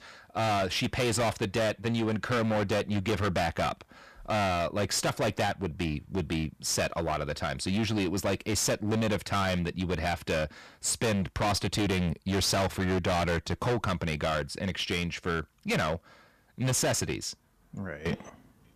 Uh, she pays off the debt, then you incur more debt, and you give her back up. Uh, like stuff like that would be would be set a lot of the time so usually it was like a set limit of time that you would have to spend prostituting yourself or your daughter to coal company guards in exchange for you know necessities right